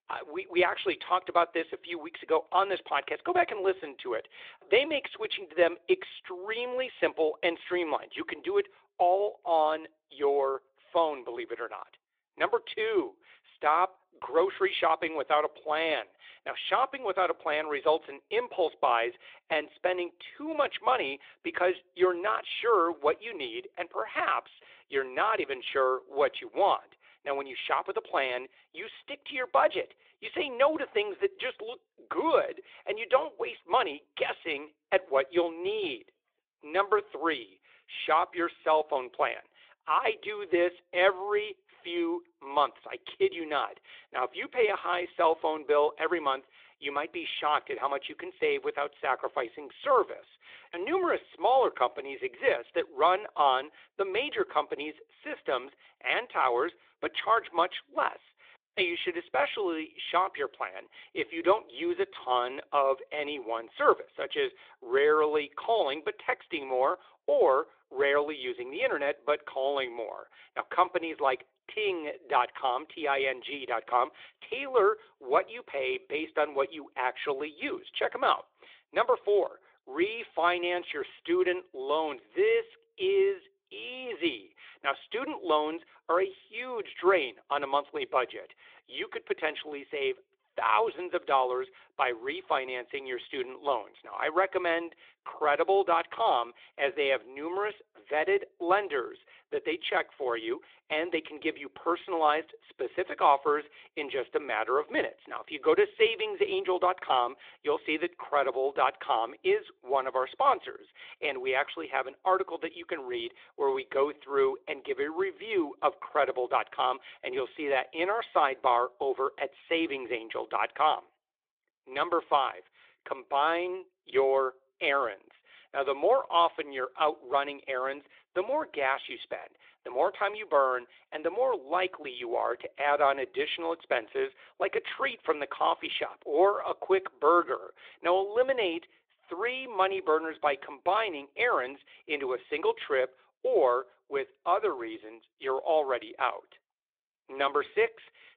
We actually talked about this a few weeks ago on this podcast. Go back and listen to it. They make switching to them extremely simple and streamlined. You can do it all on your phone, believe it or not. Number two, stop grocery shopping without a plan. Now, shopping without a plan results in impulse buys and spending too much money because you're not sure what you need and perhaps you're not even sure what you want. Now, when you shop with a plan, you stick to your budget. You say no to things that just look good and you don't waste money guessing at what you'll need. Number three, shop your cell phone plan. I do this every few months. I kid you not. Now, if you pay a high cell phone bill every month, you might be shocked at how much you can save without sacrificing service. And numerous smaller companies exist that run on the major companies' systems and towers, but charge much less. You should especially shop your plan if you don't use a ton of any one service, such as rarely calling but texting more, or rarely using the internet but calling more. Now, companies like Ting.com, tin tailor what you pay based on what you actually use. Check them out. Number four, refinance your student loans. This is. Easy. Now, student loans are a huge drain on a monthly budget. You could potentially save. Thousands of dollars by refinancing your student loans. Now, I recommend Credible.com as they have numerous vetted lenders that they check for you and they can give you personalized specific offers in just a matter of minutes. Now, if you go to SavingsAngel.com, you'll see that Credible.com is one of our sponsors. And we actually have an article that you can read where we go through and give a review of Credible.com. And you'll see that in our sidebar over at SavingsAngel.com. Dot com. Number five, combine your errands. Now, the more often you're out running errands, the more gas you spend, the more time you burn, and the more likely you are to add on additional expenses like a treat from the coffee shop or a quick burger. Now, eliminate three money burners by combining errands into a single trip or with other reasons you're already out. Number six,